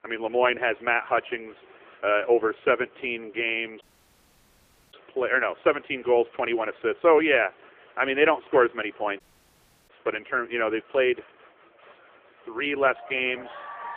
I mean, Lemoyne has Matt Hutchings uh over 17 games play or no 17 goals 21 assists so yeah i mean they don't score as many points but in terms you know they've played three less games